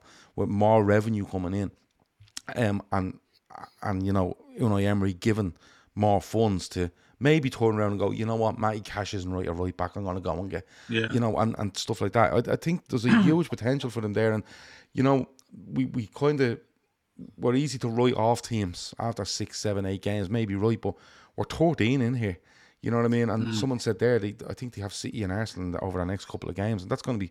with more revenue coming in. Um and and you know Unai you know, Emery giving more funds to. Maybe turn around and go, you know what, Matty Cash isn't right or right back. I'm going to go and get, yeah. you know, and, and stuff like that. I, I think there's a huge potential for them there. And, you know, we, we kind of were easy to write off teams after six, seven, eight games, maybe right. But we're 13 in here, you know what I mean? And mm. someone said there, they, I think they have City and Arsenal in the, over the next couple of games. And that's going to be,